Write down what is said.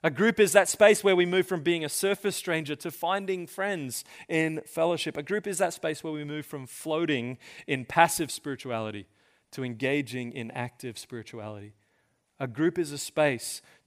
A group is that space where we move from being a surface stranger to finding friends in fellowship. A group is that space where we move from floating in passive spirituality to engaging in active spirituality. A group is a space